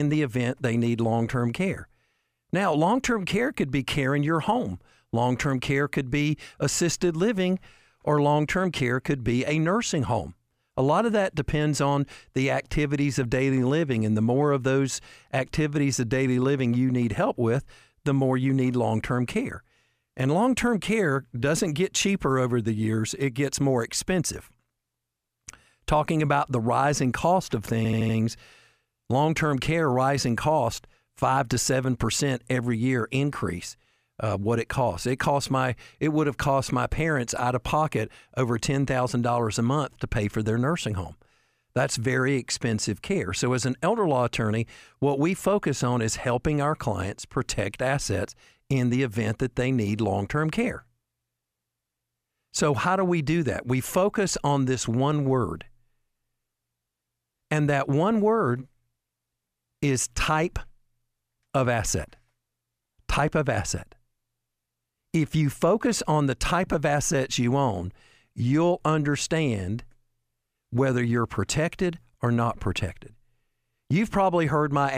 the event they need long term care. Now, long term care could be care in your home. Long term care could be assisted living, or long term care could be a nursing home. A lot of that depends on the activities of daily living, and the more of those activities of daily living you need help with, the more you need long term care. And long term care doesn't get cheaper over the years, it gets more expensive. Talking about the rising cost of things, long term care rising cost five to seven percent every year increase uh, what it costs. It, costs my, it would have cost my parents out of pocket over $10,000 a month to pay for their nursing home. That's very expensive care. So, as an elder law attorney, what we focus on is helping our clients protect assets in the event that they need long term care. So, how do we do that? We focus on this one word. And that one word is type of asset. Type of asset. If you focus on the type of assets you own, you'll understand whether you're protected or not protected. You've probably heard my